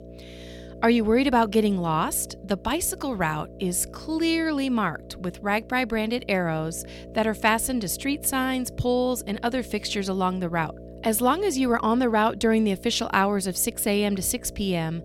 are you worried about getting lost the bicycle route is clearly marked with ragbry branded arrows that are fastened to street signs poles and other fixtures along the route as long as you are on the route during the official hours of 6 a.m. to 6 p.m.,